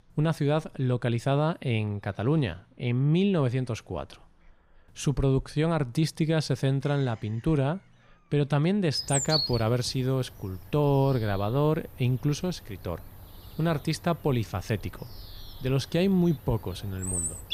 una ciudad localizada en Cataluña, en 1904. Su producción artística se centra en la pintura, pero también destaca por haber sido escultor, grabador e incluso escritor. Un artista polifacético, de los que hay muy pocos en el mundo.